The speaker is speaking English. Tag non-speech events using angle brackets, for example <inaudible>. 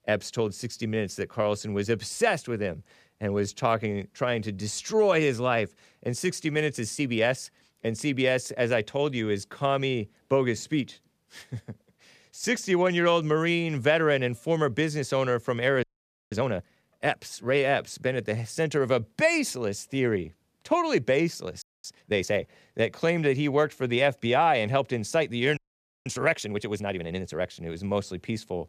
Epps told Sixty Minutes that Carlson was obsessed with him and was talking trying to destroy his life. And sixty minutes is CBS, and CBS, as I told you, is commie bogus speech. Sixty-one <laughs> year old Marine veteran and former business owner from Arizona, Epps, Ray Epps, been at the center of a baseless theory. Totally baseless, they say, that claimed that he worked for the FBI and helped incite the insurrection, which it was not even an insurrection. It was mostly peaceful